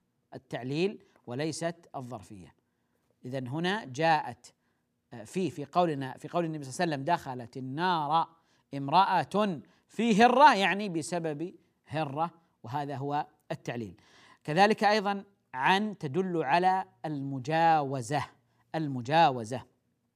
التعليل وليست الظرفيه اذا هنا جاءت في في قولنا في قول النبي صلى الله عليه وسلم دخلت النار امراه في هره يعني بسبب هره وهذا هو التعليل كذلك ايضا عن تدل على المجاوزه المجاوزه